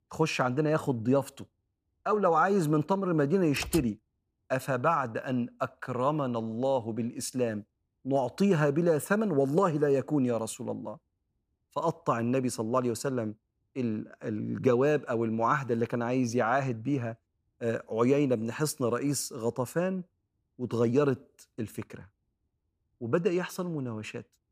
خش عندنا ياخذ ضيافته او لو عايز من تمر المدينه يشتري افبعد ان اكرمنا الله بالاسلام نعطيها بلا ثمن والله لا يكون يا رسول الله فقطع النبي صلى الله عليه وسلم الجواب أو المعاهدة اللي كان عايز يعاهد بيها عيينة بن حصن رئيس غطفان وتغيرت الفكرة وبدأ يحصل مناوشات